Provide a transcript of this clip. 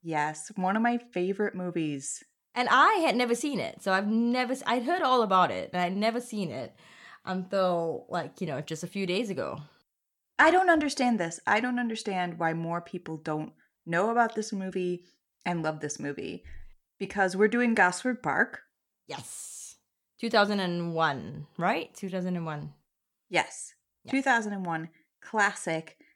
Yes, one of my favorite movies. And I had never seen it. So I've never, I'd heard all about it, but I'd never seen it until, like, you know, just a few days ago. I don't understand this. I don't understand why more people don't know about this movie and love this movie because we're doing Gosford park yes 2001 right 2001 yes. yes 2001 classic